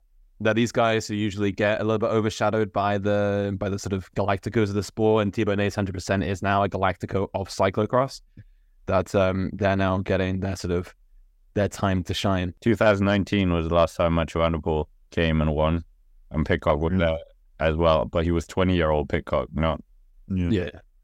That these guys who usually get a little bit overshadowed by the by the sort of Galacticos of the sport, and Tiberne's hundred percent is now a Galactico of cyclocross. That um, they're now getting their sort of their time to shine. 2019 was the last time Mitch Vanderpool came and won, and Pickock would not really? know as well. But he was twenty-year-old Pickock, not